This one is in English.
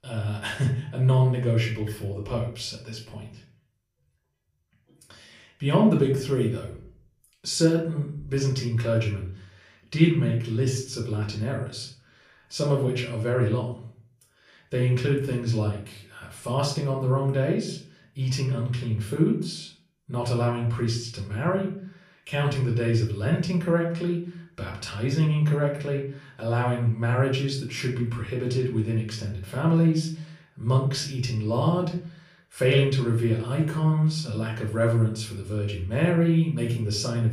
uh, a non negotiable for the popes at this point. Beyond the big three, though, certain Byzantine clergymen did make lists of Latin errors, some of which are very long. They include things like fasting on the wrong days, eating unclean foods, not allowing priests to marry, counting the days of Lent incorrectly. Baptizing incorrectly, allowing marriages that should be prohibited within extended families, monks eating lard, failing to revere icons, a lack of reverence for the Virgin Mary, making the sign of